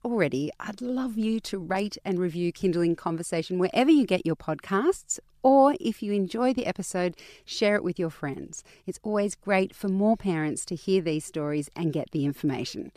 already, I'd love you to rate and review Kindling Conversation wherever you get your podcasts, or if you enjoy the episode, share it with your friends. It's always great for more parents to hear these stories and get the information.